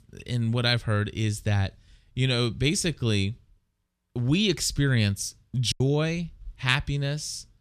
and what i've heard is that you know basically we experience joy happiness